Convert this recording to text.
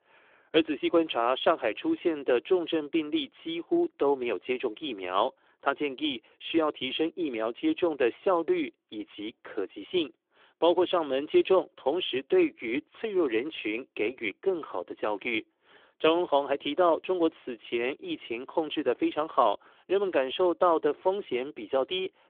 。而仔细观察，上海出现的重症病例几乎都没有接种疫苗。他建议需要提升疫苗接种的效率以及可及性，包括上门接种，同时对于脆弱人群给予更好的教育。张文宏还提到，中国此前疫情控制的非常好，人们感受到的风险比较低